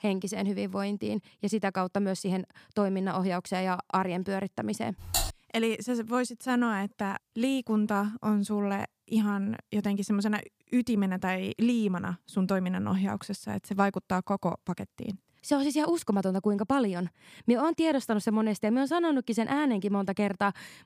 henkiseen hyvinvointiin ja sitä kautta myös siihen toiminnanohjaukseen ja arjen pyörittämiseen. Eli sä voisit sanoa, että liikunta on sulle ihan jotenkin semmoisena ytimenä tai liimana sun toiminnanohjauksessa, että se vaikuttaa koko pakettiin. Se on siis ihan uskomatonta, kuinka paljon. Me olen tiedostanut se monesti ja minä olen sanonutkin sen äänenkin monta kertaa,